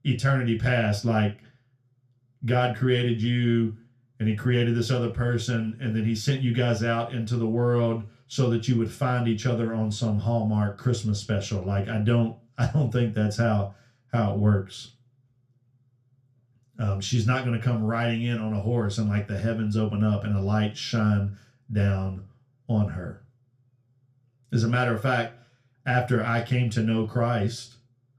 eternity past, like God created you and He created this other person, and then He sent you guys out into the world so that you would find each other on some Hallmark Christmas special. Like I don't I don't think that's how how it works. Um, she's not going to come riding in on a horse and like the heavens open up and a light shine down on her. As a matter of fact, after I came to know Christ